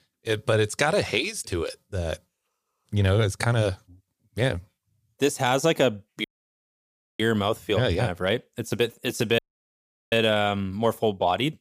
It, but it's got a haze to it that, you know, it's kind of, yeah. This has like a beer mouth feel yeah, kind yeah. of right. It's a bit, it's a bit um more full bodied